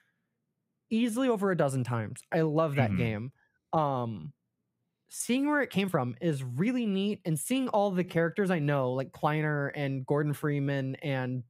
easily over a dozen times. I love that mm-hmm. game. Um, seeing where it came from is really neat. And seeing all the characters I know, like Kleiner and Gordon Freeman and,